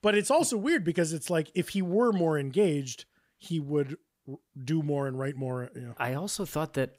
but it's also weird because it's like if he were more engaged, he would do more and write more. You know. I also thought that